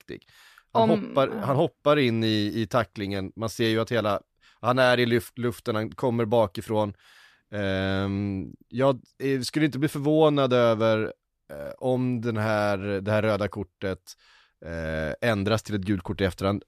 Han, om... hoppar, han hoppar in i, i tacklingen, man ser ju att hela, han är i luft, luften, han kommer bakifrån. Um, jag eh, skulle inte bli förvånad över eh, om den här, det här röda kortet eh, ändras till ett gult kort i efterhand,